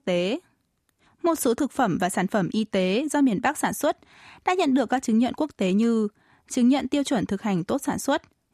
tế, một số thực phẩm và sản phẩm y tế do miền Bắc sản xuất đã nhận được các chứng nhận quốc tế như chứng nhận tiêu chuẩn thực hành tốt sản xuất